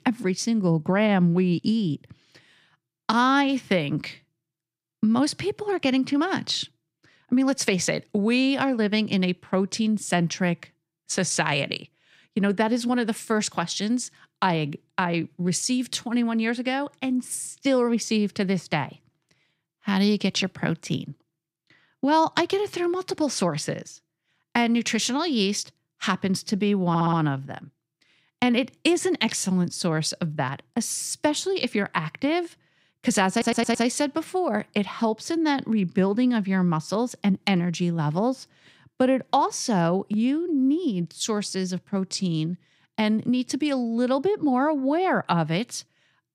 every single gram we eat, I think most people are getting too much. I mean, let's face it, we are living in a protein-centric society. You know, that is one of the first questions I I received 21 years ago and still receive to this day. How do you get your protein? Well, I get it through multiple sources. And nutritional yeast happens to be one of them. And it is an excellent source of that, especially if you're active. Because, as I said before, it helps in that rebuilding of your muscles and energy levels. But it also, you need sources of protein and need to be a little bit more aware of it